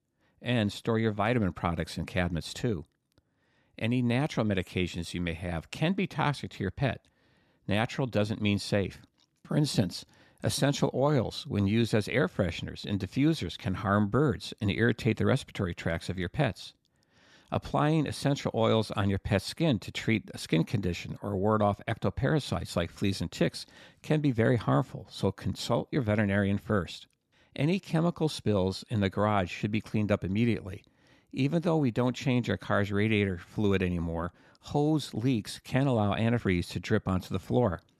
And store your vitamin products in cabinets too. Any natural medications you may have can be toxic to your pet. Natural doesn't mean safe. For instance, Essential oils, when used as air fresheners and diffusers, can harm birds and irritate the respiratory tracts of your pets. Applying essential oils on your pet's skin to treat a skin condition or ward off ectoparasites like fleas and ticks can be very harmful, so consult your veterinarian first. Any chemical spills in the garage should be cleaned up immediately. Even though we don't change our car's radiator fluid anymore, hose leaks can allow antifreeze to drip onto the floor.